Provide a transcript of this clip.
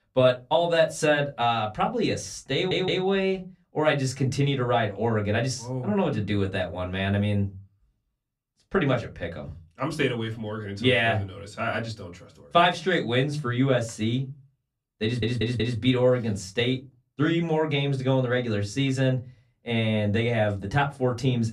But all that said, uh, probably a stay away, or I just continue to ride Oregon. I just Whoa. I don't know what to do with that one, man. I mean, it's pretty much a pick them. I'm staying away from Oregon until yeah. I notice. I, I just don't trust Oregon. five straight wins for USC they just beat oregon state three more games to go in the regular season and they have the top four teams